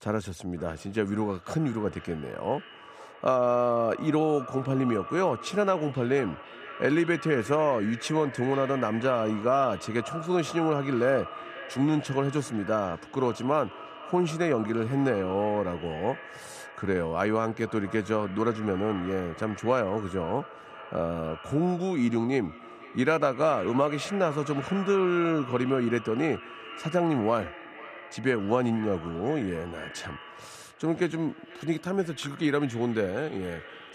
잘하셨습니다. 진짜 위로가 큰 위로가 됐겠네요. 아 1508님이었고요. 7108님. 엘리베이터에서 유치원 등원하던 남자아이가 제게 청소년 신용을 하길래 죽는 척을 해줬습니다. 부끄러웠지만. 혼신의 연기를 했네요라고 그래요 아이와 함께 또 이렇게 저 놀아주면은 예참 좋아요 그죠? 공구일육님 어, 일하다가 음악에 신나서 좀 흔들거리며 일했더니 사장님 우 집에 우한 있냐고 예나참좀 이렇게 좀 분위기 타면서 즐겁게 일하면 좋은데 예